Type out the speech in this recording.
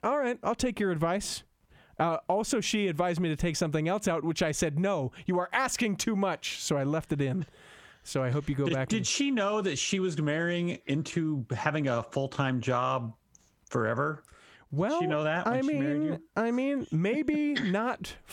All right, I'll take your advice. Uh, also, she advised me to take something else out, which I said, no, you are asking too much. So I left it in. So I hope you go did, back. Did and- she know that she was marrying into having a full time job forever? Well, she know that when I mean, she married you. I mean, maybe not